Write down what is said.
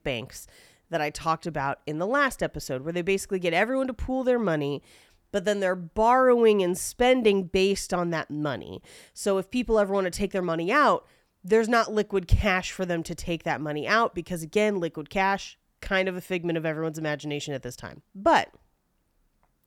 banks that I talked about in the last episode, where they basically get everyone to pool their money, but then they're borrowing and spending based on that money. So if people ever want to take their money out, there's not liquid cash for them to take that money out because, again, liquid cash, kind of a figment of everyone's imagination at this time. But